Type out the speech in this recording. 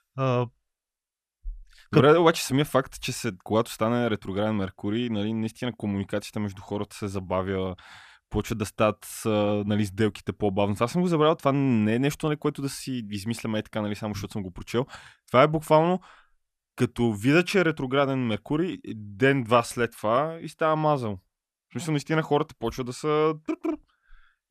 А... Добре, обаче самия факт, че се, когато стане ретрограден Меркурий, нали, наистина комуникацията между хората се забавя, почва да стат, нали, сделките по-бавно. Това съм го забравял, това не е нещо, на нали, което да си измисляме така, нали, само защото съм го прочел. Това е буквално, като видя, че е ретрограден Меркурий, ден-два след това и става мазал. В смисъл, наистина хората почват да са...